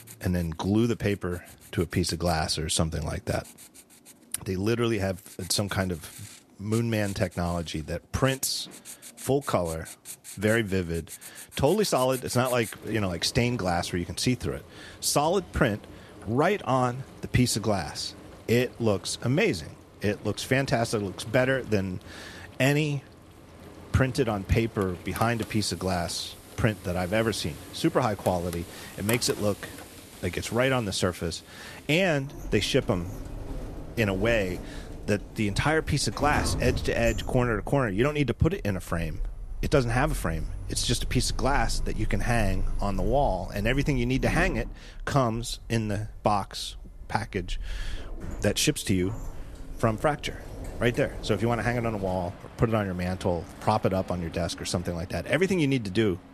and then glue the paper to a piece of glass or something like that. They literally have some kind of Moonman technology that prints full color, very vivid, totally solid. It's not like, you know, like stained glass where you can see through it. Solid print right on the piece of glass. It looks amazing. It looks fantastic. It looks better than any printed on paper behind a piece of glass print that I've ever seen. Super high quality. It makes it look like it's right on the surface. And they ship them in a way. That the entire piece of glass, edge to edge, corner to corner, you don't need to put it in a frame. It doesn't have a frame. It's just a piece of glass that you can hang on the wall. And everything you need to hang it comes in the box package that ships to you from Fracture right there. So if you want to hang it on a wall or put it on your mantle, prop it up on your desk or something like that, everything you need to do